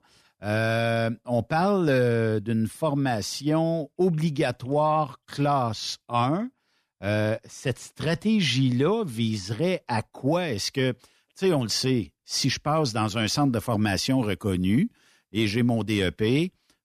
Euh, on parle euh, d'une formation obligatoire classe 1. Euh, cette stratégie-là viserait à quoi est-ce que tu sais, on le sait, si je passe dans un centre de formation reconnu et j'ai mon DEP,